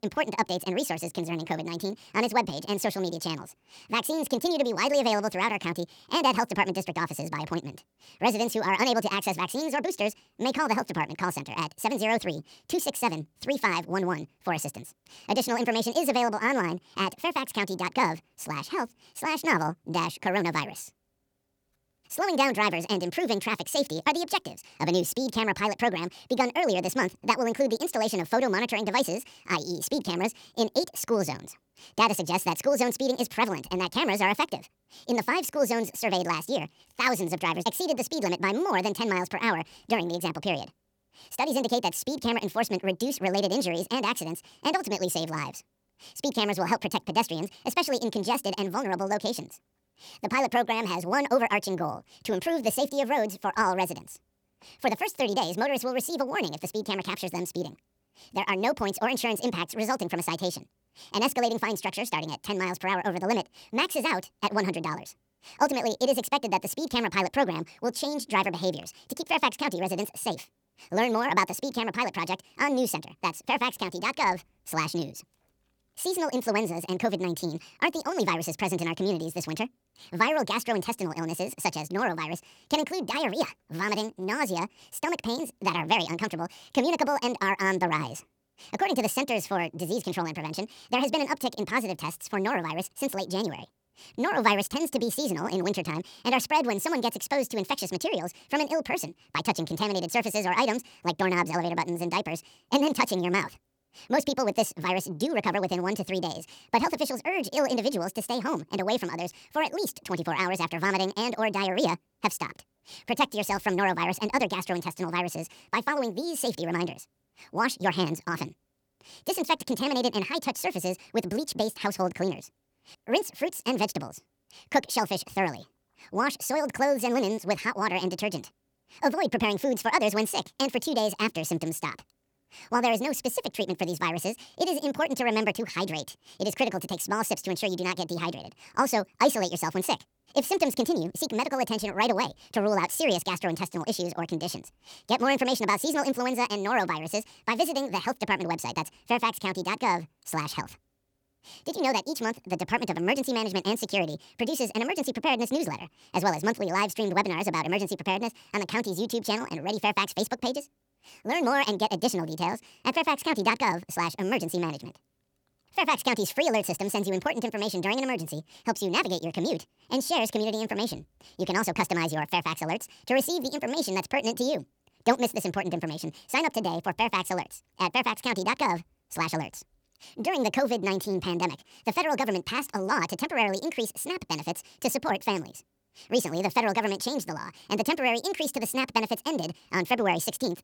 important updates and resources concerning covid-19 on its webpage and social media channels Vaccines continue to be widely available throughout our county and at health department district offices by appointment. Residents who are unable to access vaccines or boosters may call the health department call center at 703-267-3511 for assistance. Additional information is available online at fairfaxcounty.gov/health/novel-coronavirus. Slowing down drivers and improving traffic safety are the objectives of a new speed camera pilot program begun earlier this month that will include the installation of photo monitoring devices, i.e., speed cameras, in eight school zones. Data suggests that school zone speeding is prevalent and that cameras are effective. In the five school zones surveyed last year, thousands of drivers exceeded the speed limit by more than 10 miles per hour during the example period studies indicate that speed camera enforcement reduce related injuries and accidents and ultimately save lives speed cameras will help protect pedestrians especially in congested and vulnerable locations the pilot program has one overarching goal to improve the safety of roads for all residents for the first 30 days, motorists will receive a warning if the speed camera captures them speeding. There are no points or insurance impacts resulting from a citation. An escalating fine structure starting at 10 miles per hour over the limit maxes out at $100. Ultimately, it is expected that the speed camera pilot program will change driver behaviors to keep Fairfax County residents safe. Learn more about the Speed Camera Pilot project on Newscenter. That's Fairfaxcounty.gov/news. Seasonal influenzas and COVID-19 aren’t the only viruses present in our communities this winter. Viral gastrointestinal illnesses such as norovirus can include diarrhea, vomiting, nausea, stomach pains that are very uncomfortable, communicable and are on the rise. According to the Centers for Disease Control and Prevention, there has been an uptick in positive tests for norovirus since late January. Norovirus tends to be seasonal in wintertime and are spread when someone gets exposed to infectious materials from an ill person by touching contaminated surfaces or items like doorknobs, elevator buttons, and diapers, and then touching your mouth. Most people with this virus do recover within one to three days, but health officials urge ill individuals to stay home and away from others for at least 24 hours after vomiting and or diarrhea have stopped. Protect yourself from norovirus and other gastrointestinal viruses by following these safety reminders. Wash your hands often. Disinfect contaminated and high touch surfaces with bleach based household cleaners. Rinse fruits and vegetables. Cook shellfish thoroughly. Wash soiled clothes and linens with hot water and detergent. Avoid preparing foods for others when sick and for two days after symptoms stop. While there is no specific treatment for these viruses, it is important to remember to hydrate. It is critical to take small sips to ensure you do not get dehydrated. Also, isolate yourself when sick. If symptoms continue, seek medical attention right away to rule out serious gastrointestinal issues or conditions. Get more information about seasonal influenza and noroviruses by visiting the Health Department website. That's fairfaxcounty.gov/slash/health did you know that each month the department of emergency management and security produces an emergency preparedness newsletter as well as monthly live-streamed webinars about emergency preparedness on the county's youtube channel and ready fairfax facebook pages learn more and get additional details at fairfaxcounty.gov slash emergency management Fairfax County's free alert system sends you important information during an emergency, helps you navigate your commute, and shares community information. You can also customize your Fairfax alerts to receive the information that's pertinent to you. Don't miss this important information. Sign up today for Fairfax Alerts at fairfaxcounty.gov/alerts. During the COVID-19 pandemic, the federal government passed a law to temporarily increase SNAP benefits to support families. Recently, the federal government changed the law and the temporary increase to the SNAP benefits ended on February 16,